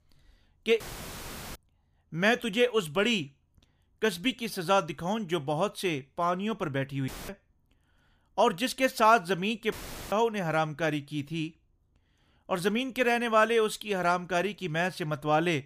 کہ میں تجھے اس بڑی قصبے کی سزا دکھاؤں جو بہت سے پانیوں پر بیٹھی ہوئی اور جس کے ساتھ زمین کے بادشاہوں نے حرام کاری کی تھی اور زمین کے رہنے والے اس کی حرام کاری کی مح سے متوالے